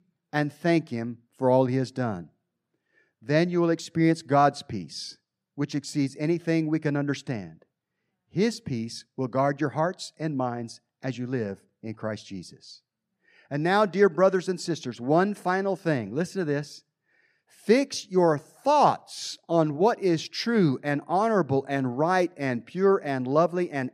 and thank Him for all He has done. Then you will experience God's peace, which exceeds anything we can understand. His peace will guard your hearts and minds as you live in Christ Jesus. And now, dear brothers and sisters, one final thing. Listen to this. Fix your thoughts on what is true and honorable and right and pure and lovely and